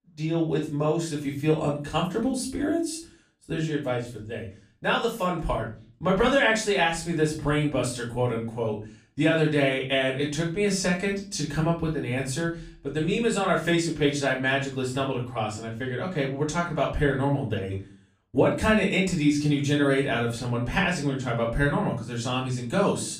deal with most. If you feel uncomfortable, spirits. So there's your advice for the day. Now the fun part. My brother actually asked me this brain buster, quote unquote. The other day, and it took me a second to come up with an answer. But the meme is on our Facebook page that I magically stumbled across, and I figured, okay, well, we're talking about paranormal day. What kind of entities can you generate out of someone passing when you're talking about paranormal? Because there's zombies and ghosts.